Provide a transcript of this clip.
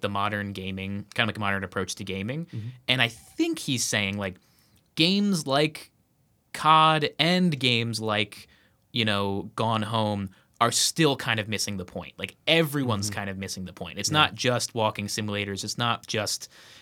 the modern gaming, kind of like modern approach to gaming. Mm-hmm. And I think he's saying like games like COD and games like, you know, Gone Home. Are still kind of missing the point. Like everyone's mm-hmm. kind of missing the point. It's yeah. not just walking simulators. It's not just,